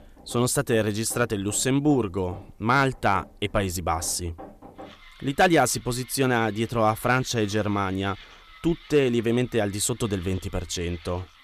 sono state registrate in Lussemburgo, Malta e Paesi Bassi. L'Italia si posiziona dietro a Francia e Germania, tutte lievemente al di sotto del